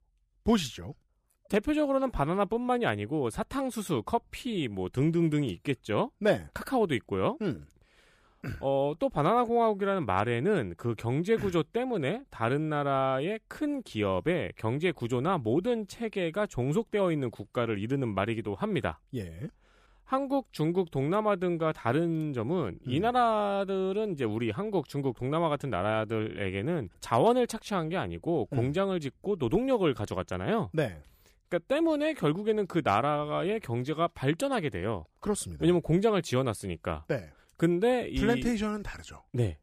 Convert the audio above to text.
보시죠. 대표적으로는 바나나뿐만이 아니고, 사탕수수, 커피, 뭐, 등등등이 있겠죠. 네. 카카오도 있고요. 음. 또 바나나 공화국이라는 말에는 그 경제 구조 때문에 다른 나라의 큰 기업의 경제 구조나 모든 체계가 종속되어 있는 국가를 이루는 말이기도 합니다. 예. 한국, 중국, 동남아 등과 다른 점은 음. 이 나라들은 이제 우리 한국, 중국, 동남아 같은 나라들에게는 자원을 착취한 게 아니고 공장을 짓고 노동력을 가져갔잖아요. 네. 때문에 결국에는 그 나라의 경제가 발전하게 돼요. 그렇습니다. 왜냐하면 공장을 지어놨으니까. 네. 근데 플랜테이션은 이, 다르죠. 네,